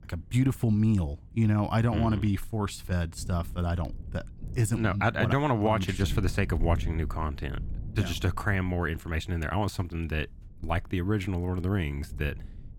like a beautiful meal you know i don't mm. want to be force-fed stuff that i don't that isn't no I, I don't, I don't I want to watch think. it just for the sake of watching new content to yep. Just to cram more information in there, I want something that like the original Lord of the Rings that